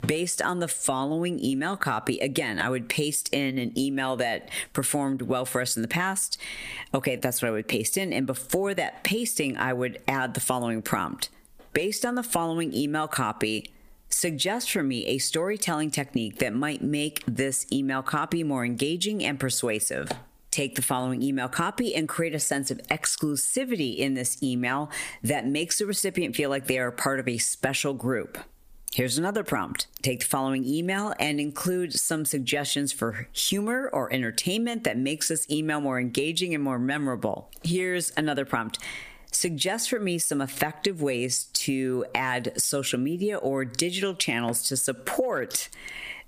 Based on the following email copy, again, I would paste in an email that performed well for us in the past. Okay, that's what I would paste in. And before that pasting, I would add the following prompt. Based on the following email copy, suggest for me a storytelling technique that might make this email copy more engaging and persuasive. Take the following email copy and create a sense of exclusivity in this email that makes the recipient feel like they are part of a special group. Here's another prompt. Take the following email and include some suggestions for humor or entertainment that makes this email more engaging and more memorable. Here's another prompt. Suggest for me some effective ways to add social media or digital channels to support